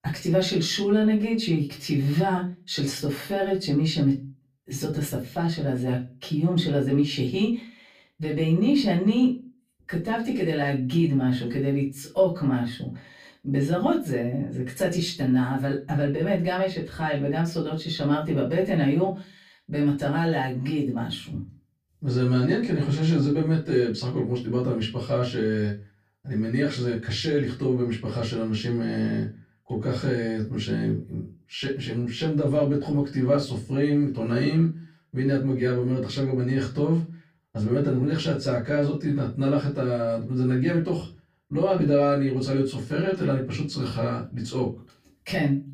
הכתיבה של שולה, נגיד, שהיא כתיבה של סופרת שמי ש... שמת... זאת השפה שלה, זה הקיום שלה, זה מי שהיא. וביני, שאני כתבתי כדי להגיד משהו, כדי לצעוק משהו, בזרות זה, זה קצת השתנה, אבל, אבל באמת, גם אשת חייל וגם סודות ששמרתי בבטן היו במטרה להגיד משהו. וזה מעניין, כי אני חושב שזה באמת, בסך הכול, כמו שדיברת על המשפחה, שאני מניח שזה קשה לכתוב במשפחה של אנשים כל כך, את אומרת, שם, שם דבר בתחום הכתיבה, סופרים, עיתונאים, והנה את מגיעה ואומרת, עכשיו גם אני אכתוב. אז באמת, אני מניח שהצעקה הזאת נתנה לך את ה... זאת אומרת, זה נגיע מתוך, לא ההגדרה אני רוצה להיות סופרת, אלא אני פשוט צריכה לצעוק. כן,